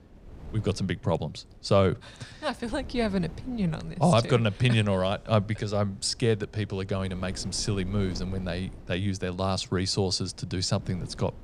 We've got some big problems. So, I feel like you have an opinion on this. Oh, I've too. got an opinion, all right. Because I'm scared that people are going to make some silly moves. And when they, they use their last resources to do something that's got